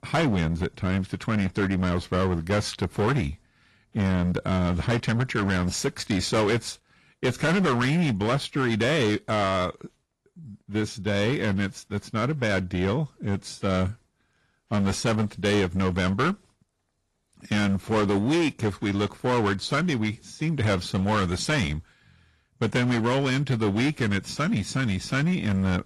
high winds at times to 20 30 miles per hour with gusts to 40 and uh, the high temperature around 60 so it's it's kind of a rainy blustery day uh, this day and it's that's not a bad deal. It's uh, on the seventh day of November, and for the week, if we look forward, Sunday we seem to have some more of the same. But then we roll into the week and it's sunny, sunny, sunny in the